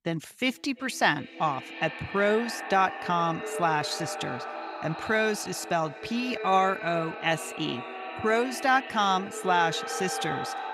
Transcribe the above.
then 50% off at pros.com slash sisters and pros is spelled p-r-o-s-e pros.com slash sisters